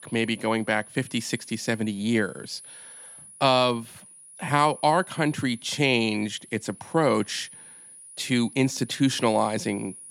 maybe going back 50, 60, 70 years, of how our country changed its approach to institutionalizing